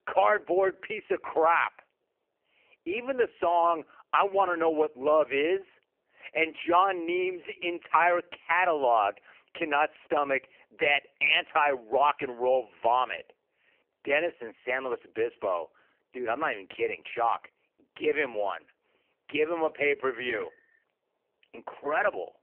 cardboard piece of crap even the song i want to know what love is and john neems entire catalog cannot stomach that anti-rock and roll vomit dennis and san luis obispo dude i'm not even kidding chalk give him one give him a pay-per-view Incredible.